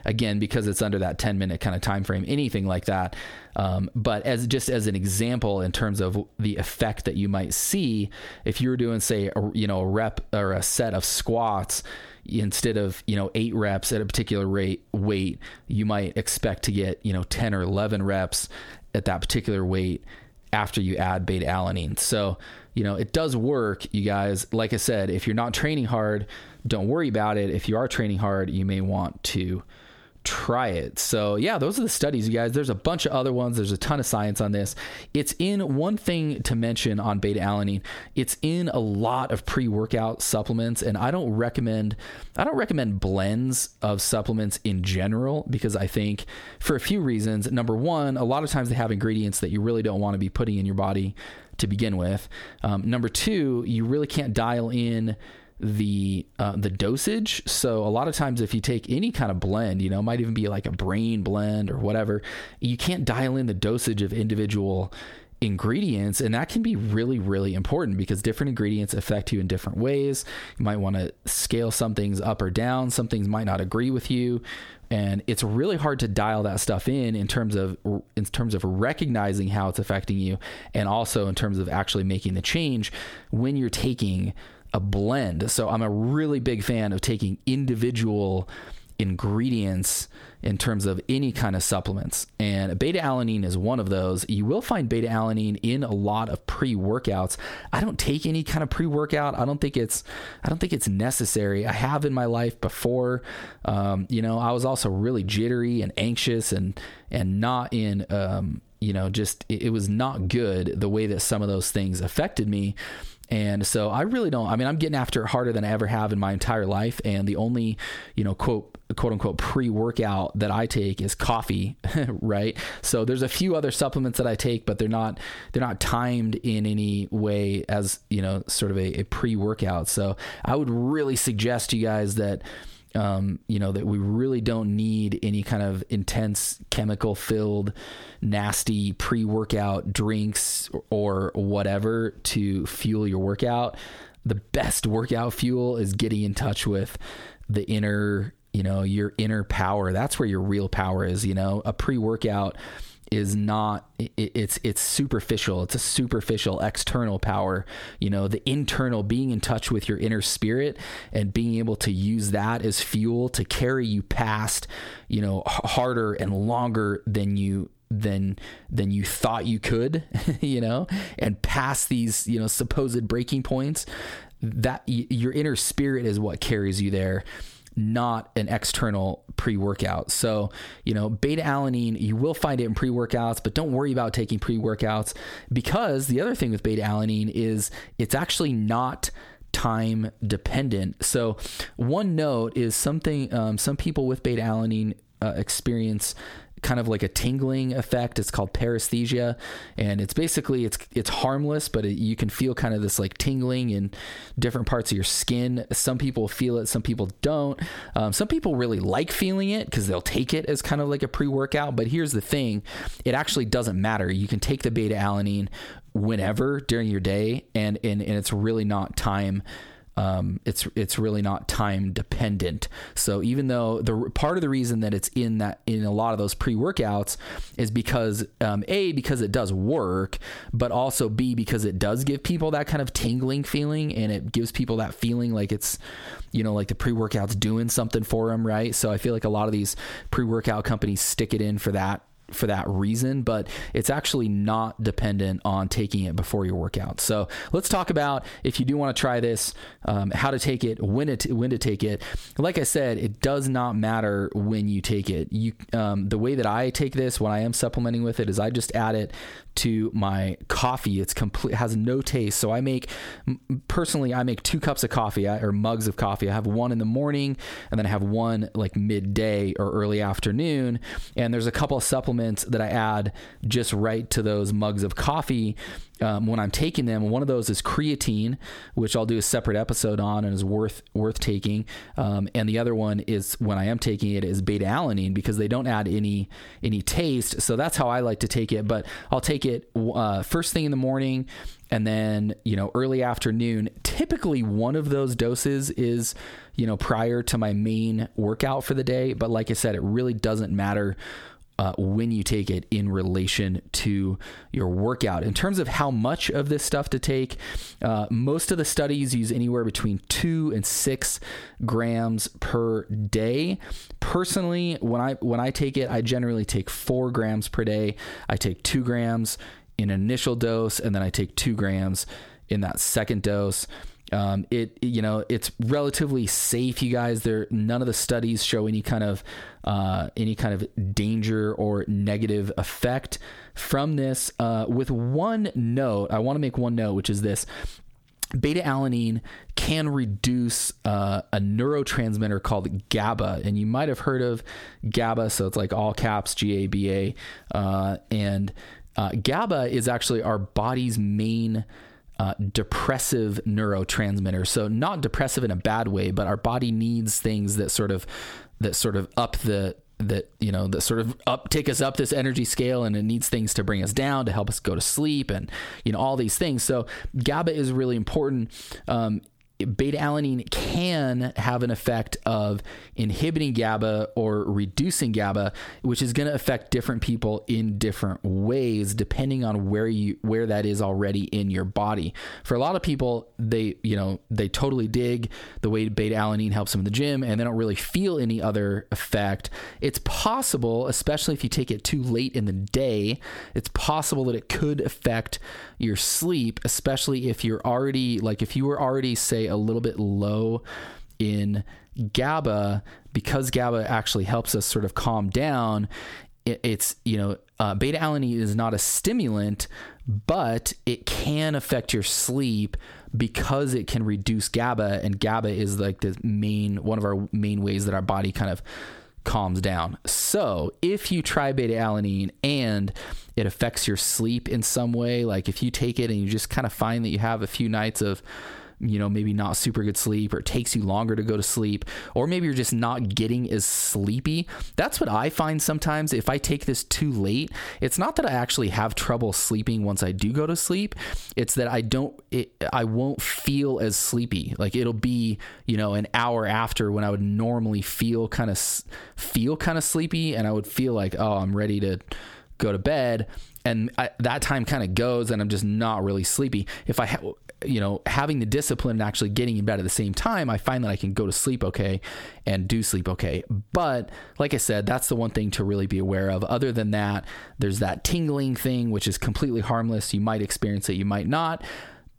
again, because it's under that 10-minute kind of time frame, anything like that. Um, but as just as an example, in terms of the effect that you might see, if you were doing, say, a, you know, a rep or a set of squats instead of you know, eight reps at a particular rate weight, you might expect to get you know, ten or eleven reps at that particular weight after you add beta-alanine. So, you know, it does work. You guys, like I said, if you're not training hard, don't worry about it. If you are training hard, you may want to try it so yeah those are the studies you guys there's a bunch of other ones there's a ton of science on this it's in one thing to mention on beta-alanine it's in a lot of pre-workout supplements and i don't recommend i don't recommend blends of supplements in general because i think for a few reasons number one a lot of times they have ingredients that you really don't want to be putting in your body to begin with um, number two you really can't dial in the uh, the dosage. So a lot of times, if you take any kind of blend, you know, it might even be like a brain blend or whatever, you can't dial in the dosage of individual ingredients, and that can be really, really important because different ingredients affect you in different ways. You might want to scale some things up or down. Some things might not agree with you. And it's really hard to dial that stuff in in terms of in terms of recognizing how it's affecting you and also in terms of actually making the change when you're taking. A blend so i'm a really big fan of taking individual ingredients in terms of any kind of supplements and beta-alanine is one of those you will find beta-alanine in a lot of pre-workouts i don't take any kind of pre-workout i don't think it's i don't think it's necessary i have in my life before um, you know i was also really jittery and anxious and and not in um, you know just it, it was not good the way that some of those things affected me and so I really don't I mean I'm getting after it harder than I ever have in my entire life. And the only, you know, quote quote unquote pre-workout that I take is coffee, right? So there's a few other supplements that I take, but they're not they're not timed in any way as, you know, sort of a, a pre-workout. So I would really suggest to you guys that um, you know, that we really don't need any kind of intense chemical filled nasty pre-workout drinks or whatever to fuel your workout the best workout fuel is getting in touch with the inner you know your inner power that's where your real power is you know a pre-workout is not it's it's superficial it's a superficial external power you know the internal being in touch with your inner spirit and being able to use that as fuel to carry you past you know harder and longer than you than than you thought you could, you know, and pass these you know supposed breaking points. That y- your inner spirit is what carries you there, not an external pre workout. So you know, beta alanine you will find it in pre workouts, but don't worry about taking pre workouts because the other thing with beta alanine is it's actually not time dependent. So one note is something um, some people with beta alanine uh, experience. Kind of like a tingling effect. It's called paresthesia, and it's basically it's it's harmless, but it, you can feel kind of this like tingling in different parts of your skin. Some people feel it, some people don't. Um, some people really like feeling it because they'll take it as kind of like a pre workout. But here's the thing: it actually doesn't matter. You can take the beta alanine whenever during your day, and and and it's really not time. Um, it's it's really not time dependent so even though the part of the reason that it's in that in a lot of those pre-workouts is because um, a because it does work but also b because it does give people that kind of tingling feeling and it gives people that feeling like it's you know like the pre-workouts doing something for them right so I feel like a lot of these pre-workout companies stick it in for that. For that reason, but it 's actually not dependent on taking it before your workout so let 's talk about if you do want to try this, um, how to take it when it, when to take it, like I said, it does not matter when you take it you, um, The way that I take this when I am supplementing with it is I just add it to my coffee it's complete has no taste so i make personally i make two cups of coffee or mugs of coffee i have one in the morning and then i have one like midday or early afternoon and there's a couple of supplements that i add just right to those mugs of coffee um, when I'm taking them, one of those is creatine, which I'll do a separate episode on, and is worth worth taking. Um, and the other one is when I am taking it is beta alanine because they don't add any any taste. So that's how I like to take it. But I'll take it uh, first thing in the morning, and then you know early afternoon. Typically, one of those doses is you know prior to my main workout for the day. But like I said, it really doesn't matter uh, when you take it in relation to. Your workout. In terms of how much of this stuff to take, uh, most of the studies use anywhere between two and six grams per day. Personally, when I when I take it, I generally take four grams per day. I take two grams in initial dose, and then I take two grams in that second dose. Um, it you know it's relatively safe, you guys. There none of the studies show any kind of uh, any kind of danger or negative effect from this uh with one note I want to make one note which is this beta alanine can reduce uh a neurotransmitter called gaba and you might have heard of gaba so it's like all caps g a b a uh and uh gaba is actually our body's main uh depressive neurotransmitter so not depressive in a bad way but our body needs things that sort of that sort of up the that you know, that sort of up take us up this energy scale, and it needs things to bring us down to help us go to sleep, and you know all these things. So GABA is really important. Um, Beta alanine can have an effect of inhibiting GABA or reducing GABA which is going to affect different people in different ways depending on where you where that is already in your body. For a lot of people they you know they totally dig the way beta alanine helps them in the gym and they don't really feel any other effect. It's possible especially if you take it too late in the day, it's possible that it could affect your sleep especially if you're already like if you were already say a little bit low in GABA, because GABA actually helps us sort of calm down, it, it's, you know, uh, beta alanine is not a stimulant, but it can affect your sleep because it can reduce GABA. And GABA is like the main, one of our main ways that our body kind of calms down. So if you try beta alanine and it affects your sleep in some way, like if you take it and you just kind of find that you have a few nights of, you know maybe not super good sleep or it takes you longer to go to sleep or maybe you're just not getting as sleepy that's what i find sometimes if i take this too late it's not that i actually have trouble sleeping once i do go to sleep it's that i don't it, i won't feel as sleepy like it'll be you know an hour after when i would normally feel kind of feel kind of sleepy and i would feel like oh i'm ready to go to bed and I, that time kind of goes and i'm just not really sleepy if i ha- you know having the discipline and actually getting in bed at the same time, I find that I can go to sleep okay and do sleep okay. But like I said, that's the one thing to really be aware of. other than that, there's that tingling thing which is completely harmless. you might experience it you might not.